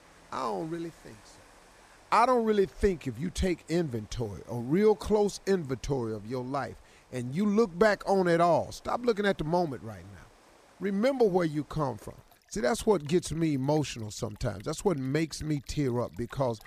I don't really think so. I don't really think if you take inventory, a real close inventory of your life, and you look back on it all, stop looking at the moment right now. Remember where you come from. See, that's what gets me emotional sometimes. That's what makes me tear up because